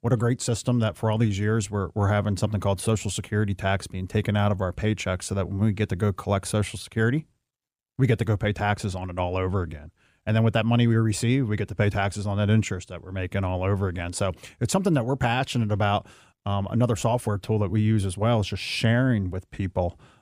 what a great system that for all these years we're, we're having something called social security tax being taken out of our paychecks so that when we get to go collect social security we get to go pay taxes on it all over again. And then with that money we receive, we get to pay taxes on that interest that we're making all over again. So it's something that we're passionate about. Um, another software tool that we use as well is just sharing with people